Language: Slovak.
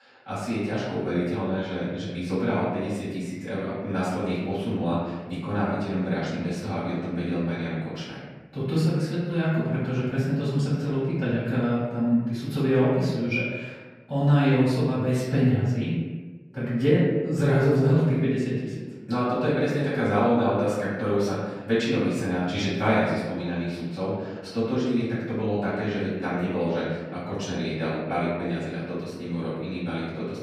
asi je ťažko uveriteľné, že, že by zobrala 50 tisíc eur a následne ich posunula vykonávateľom vraždy bez toho, aby o tom vedel Marian Kočner. Toto sa vysvetľuje ako, pretože presne to som sa chcel opýtať, aká tam tí sudcovia opisujú. Že... Ona je osoba bez peňazí, tak kde zrazu vzala tých 50 tisíc. No a toto je presne taká záľudná otázka, ktorou sa väčšinový senát, čiže dvaja zo spomínaných sudcov, stotožnili, tak to bolo také, že veď tam nebol, že Kočner jej dal balík peňazí a toto s ním urob, iný balík toto s